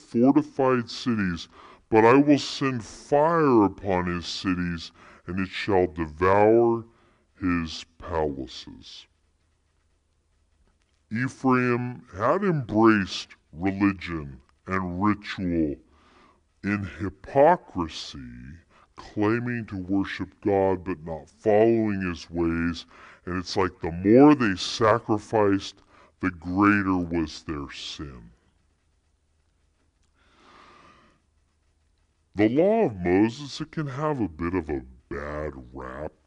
fortified cities, but I will send fire upon his cities, and it shall devour his palaces. Ephraim had embraced religion and ritual in hypocrisy, claiming to worship God but not following his ways. And it's like the more they sacrificed, the greater was their sin. The law of Moses, it can have a bit of a bad rap